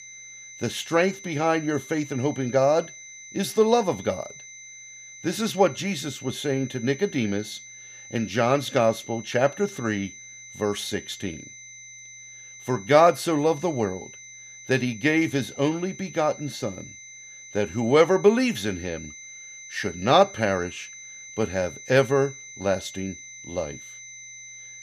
The strength behind your faith and hope in God is the love of God. This is what Jesus was saying to Nicodemus in John's Gospel, chapter 3, verse 16. For God so loved the world that he gave his only begotten Son. That whoever believes in him should not perish, but have everlasting life.